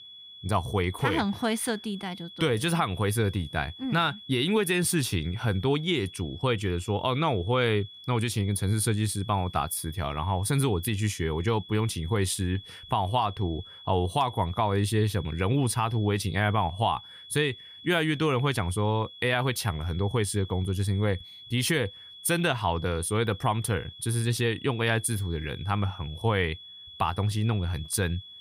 道回馈。很灰色地带，就对。对，就是很灰色地带、嗯。那也因为这件事情，很多业主会觉得说，哦，那我会，那我就请一个城市设计师帮我打词条，然后甚至我自己去学，我就不用请绘师帮我画图啊，我画广告的一些什么人物插图，我也请 AI 帮我画。所以越来越多人会讲说，AI 会抢了很多绘师的工作，就是因为的确。真的好的所谓的 prompter，就是这些用 AI 制图的人，他们很会把东西弄得很真，